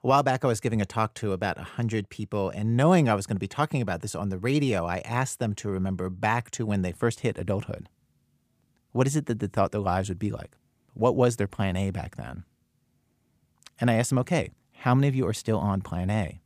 a while back i was giving a talk to about 100 people and knowing i was going to be talking about this on the radio i asked them to remember back to when they first hit adulthood what is it that they thought their lives would be like what was their plan a back then and i asked them okay how many of you are still on plan a